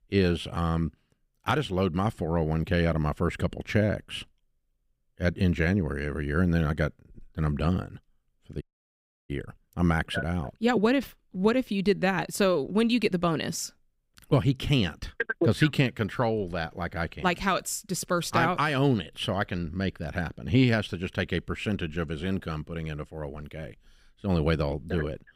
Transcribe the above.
is um i just load my 401k out of my first couple checks at in january every year and then i got and i'm done for the year i max yeah. it out yeah what if what if you did that? So when do you get the bonus? Well, he can't because he can't control that like I can. Like how it's dispersed I, out. I own it, so I can make that happen. He has to just take a percentage of his income putting into four hundred and one k. It's the only way they'll do it,